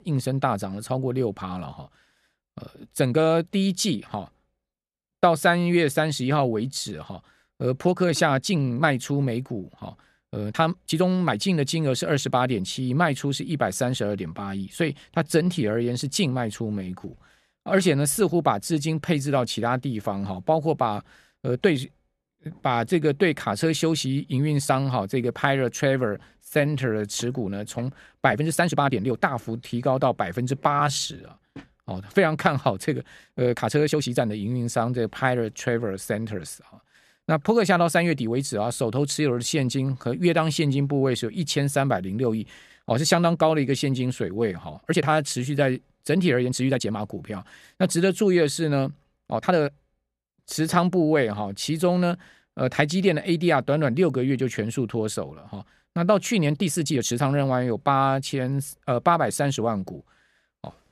应声大涨了超过六趴了哈、哦，呃整个第一季哈、哦、到三月三十一号为止哈，呃、哦、波克下净卖出美股哈、哦，呃它其中买进的金额是二十八点七亿，卖出是一百三十二点八亿，所以它整体而言是净卖出美股。而且呢，似乎把资金配置到其他地方哈、哦，包括把呃对把这个对卡车休息营运商哈、哦，这个 Pilot Travel Center 的持股呢，从百分之三十八点六大幅提高到百分之八十啊，哦，非常看好这个呃卡车休息站的营运商这个 Pilot Travel Centers 啊、哦。那扑克下到三月底为止啊，手头持有的现金和约当现金部位是有一千三百零六亿哦，是相当高的一个现金水位哈、哦，而且它持续在。整体而言，持续在减码股票。那值得注意的是呢，哦，它的持仓部位哈，其中呢，呃，台积电的 ADR 短短六个月就全数脱手了哈、哦。那到去年第四季的持仓仍然有八千呃八百三十万股